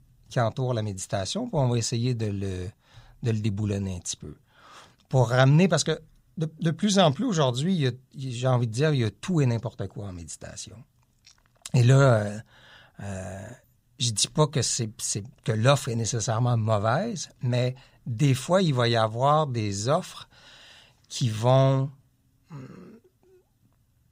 qui entoure la méditation, puis on va essayer de le, de le déboulonner un petit peu. Pour ramener. Parce que de, de plus en plus aujourd'hui, il a, j'ai envie de dire, il y a tout et n'importe quoi en méditation. Et là, euh, euh, je dis pas que, c'est, c'est, que l'offre est nécessairement mauvaise, mais des fois, il va y avoir des offres qui vont